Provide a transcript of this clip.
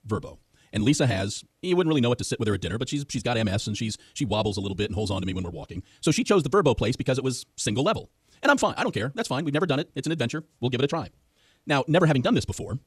Verbo. And Lisa has, you wouldn't really know it to sit with her at dinner, but she's she's got MS and she's she wobbles a little bit and holds on to me when we're walking. So she chose the Verbo place because it was single level. And I'm fine. I don't care. That's fine. We've never done it. It's an adventure. We'll give it a try. Now, never having done this before,